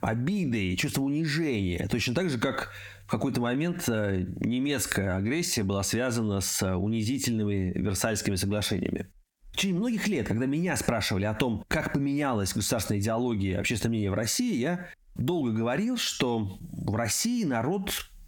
обиды и чувства унижения, точно так же, как в какой-то момент немецкая агрессия была связана с унизительными Версальскими соглашениями. В течение многих лет, когда меня спрашивали о том, как поменялась государственная идеология общественного мнения в России, я долго говорил, что в России народ